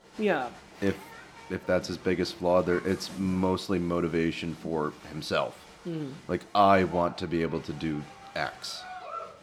Yeah. If if that's his biggest flaw, there it's mostly motivation for himself like i want to be able to do x